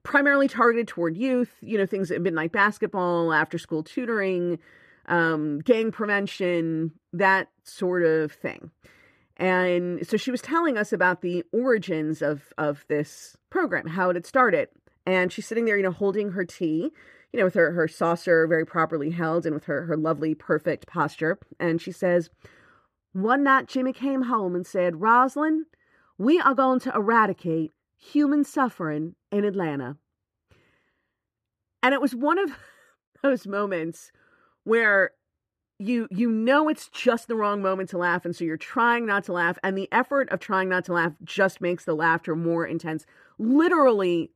primarily targeted toward youth. You know, things have been like midnight basketball, after school tutoring, um, gang prevention, that sort of thing. And so she was telling us about the origins of, of this program, how it had started. And she's sitting there, you know, holding her tea, you know, with her, her saucer very properly held and with her, her lovely, perfect posture. And she says, one night, Jimmy came home and said, Rosalind, we are going to eradicate human suffering in Atlanta. And it was one of those moments where, you you know it's just the wrong moment to laugh and so you're trying not to laugh and the effort of trying not to laugh just makes the laughter more intense literally